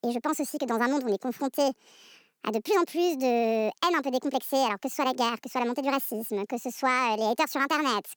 Et je pense aussi que dans un monde où on est confronté à de plus en plus de haine un peu décomplexée, alors que ce soit la guerre, que ce soit la montée du racisme, que ce soit les haters sur Internet,